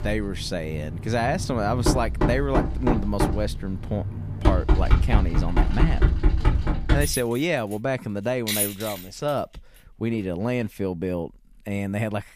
they were saying cuz I asked them I was like they were like one of the most western point, part like counties on that map. And they said, "Well, yeah, well back in the day when they were drawing this up, we needed a landfill built." And they had like a